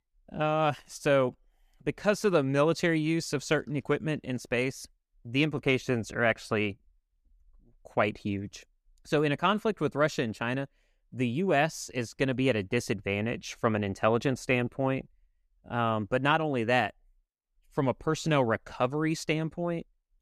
Uh, so because of the military use of certain equipment in space, the implications are actually quite huge. So, in a conflict with Russia and China, the U.S. is going to be at a disadvantage from an intelligence standpoint. Um, but not only that, from a personnel recovery standpoint,